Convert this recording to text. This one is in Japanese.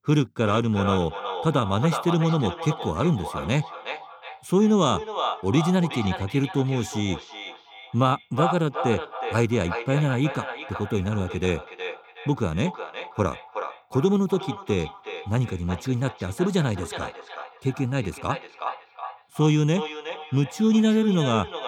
古くからあるものを。ただ真似してるものも結構あるんですよね。そういうのはオリジナリティに欠けると思うし、まあ、だからってアイデアいっぱいならいいかってことになるわけで。僕はね、ほら子供の時って何かに夢中になって遊ぶじゃないですか経験ないですかそういうね夢中になれるのが